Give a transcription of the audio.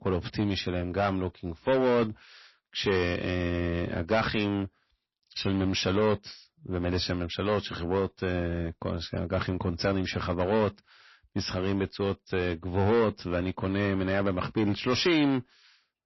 אופטימי שלהם, גם לוקינג forward, כשאג"חים של ממשלות, ומאלה של ממשלות, של חברות, אג"חים קונצרנים של חברות, מסחרים בתשואות גבוהות, ואני קונה מניה במכפיל 30,